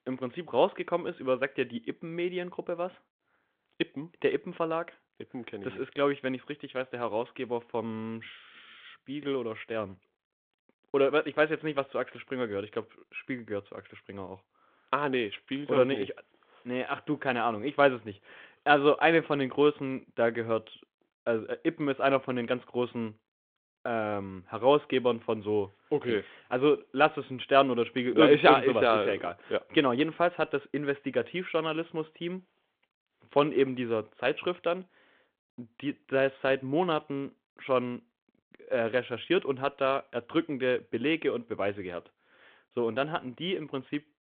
im Prinzip rausgekommen ist, Über sagt ja die Ippen-Mediengruppe was. Ippen? Der Ippen-Verlag. Ippen, Ippen kenne ich. Das nicht. ist, glaube ich, wenn ich es richtig weiß, der Herausgeber vom Spiegel oder Stern. Oder ich weiß jetzt nicht, was zu Axel Springer gehört. Ich glaube, Spiegel gehört zu Axel Springer auch. Ah, nee, Spiegel Nee, ach du, keine Ahnung, ich weiß es nicht. Also, eine von den Größen, da gehört also, Ippen ist einer von den ganz großen ähm, Herausgebern von so. Okay, nee. also, lass es einen Stern oder Spiegel, ja, oder ist, irgend, ja, sowas. Ist, ja, ist ja egal. Ja. Genau, jedenfalls hat das Investigativjournalismus-Team von eben dieser Zeitschrift dann die das seit Monaten schon äh, recherchiert und hat da erdrückende Belege und Beweise gehabt. So und dann hatten die im Prinzip.